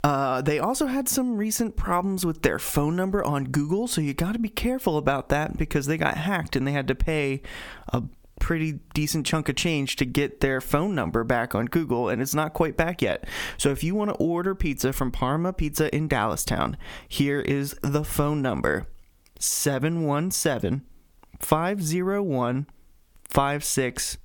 Uh, they also had some recent problems with their phone number on Google. So you got to be careful about that because they got hacked and they had to pay a pretty decent chunk of change to get their phone number back on Google and it's not quite back yet. So if you want to order pizza from Parma Pizza in Dallas Town, here is the phone number.